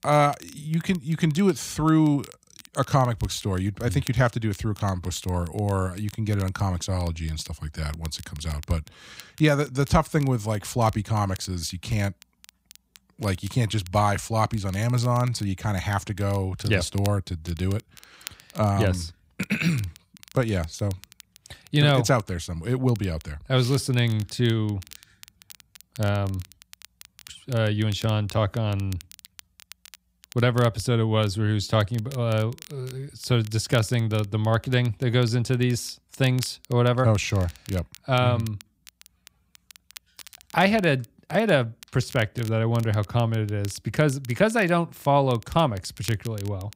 you can. You can do it through. A comic book store. You'd, I think you'd have to do it through a comic book store, or you can get it on Comicsology and stuff like that once it comes out. But yeah, the the tough thing with like floppy comics is you can't like you can't just buy floppies on Amazon, so you kind of have to go to yep. the store to to do it. Um, yes, but yeah, so you know, it's out there somewhere. It will be out there. I was listening to um uh you and Sean talk on. Whatever episode it was where he was talking about, uh, sort of discussing the the marketing that goes into these things or whatever. Oh sure, yep. Um, mm-hmm. I had a I had a perspective that I wonder how common it is because because I don't follow comics particularly well.